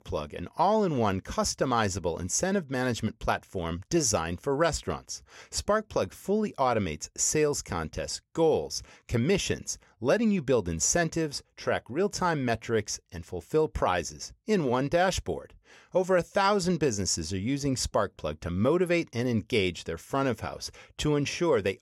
an all-in-one customizable incentive management platform designed for restaurants. Sparkplug fully automates sales contests, goals, commissions, letting you build incentives, track real-time metrics, and fulfill prizes in one dashboard. Over a thousand businesses are using Sparkplug to motivate and engage their front-of-house to ensure they